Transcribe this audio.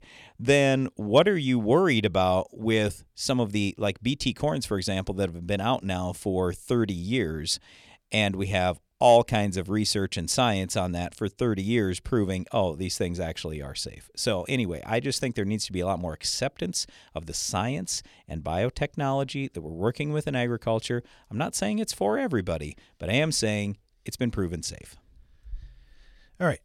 Then, what are you worried about with some of the, like BT corns, for example, that have been out now for 30 years? And we have all kinds of research and science on that for 30 years proving, oh, these things actually are safe. So, anyway, I just think there needs to be a lot more acceptance of the science and biotechnology that we're working with in agriculture. I'm not saying it's for everybody, but I am saying it's been proven safe. All right,